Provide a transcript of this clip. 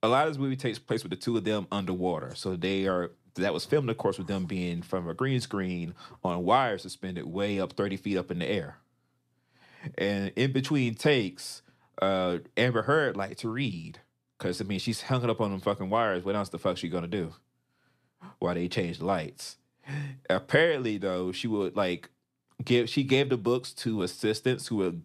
a lot of this movie takes place with the two of them underwater. So they are that was filmed, of course, with them being from a green screen on wire suspended way up thirty feet up in the air. And in between takes, uh, Amber heard like to read because I mean she's hung up on them fucking wires. What else the fuck she gonna do? While they change the lights, apparently though she would like. She gave the books to assistants who would